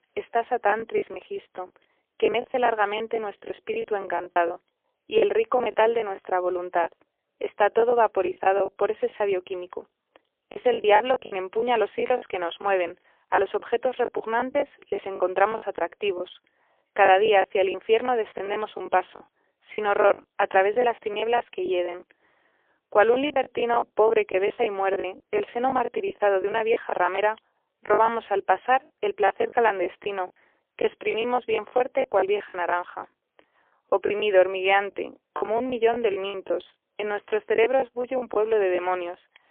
está Satán trismegisto, que mece largamente nuestro espíritu encantado y el rico metal de nuestra voluntad está todo vaporizado por ese sabio químico. Es el diablo quien empuña los hilos que nos mueven, a los objetos repugnantes les encontramos atractivos cada día hacia el infierno descendemos un paso sin horror a través de las tinieblas que yeden. Cual un libertino pobre que besa y muerde el seno martirizado de una vieja ramera, robamos al pasar el placer clandestino que exprimimos bien fuerte cual vieja naranja oprimido hormigueante como un millón de mintos en nuestros cerebros bulle un pueblo de demonios